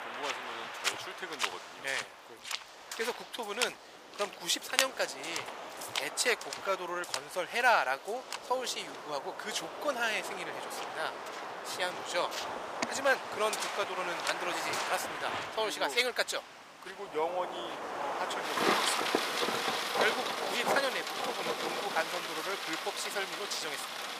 동부 간선도는 저의 출퇴근로거든요. 네. 그렇죠. 그래서 국토부는 그럼 94년까지 대체 고가도로를 건설해라, 라고 서울시 요구하고 그 조건 하에 승인을 해줬습니다. 음. 시안부죠. 음. 하지만 그런 고가도로는 만들어지지 않았습니다. 서울시가 쌩을 깠죠. 그리고 영원히, 어, 하천 옆에 있습니다. 결국 94년에 국토부는 동부 간선도로를 불법 시설물로 지정했습니다.